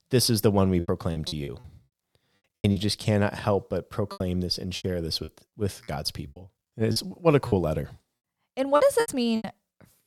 This is the one we proclaim to you, and you just cannot help but proclaim this and share this with, with God's people." And it's, what a cool letter. And what does this mean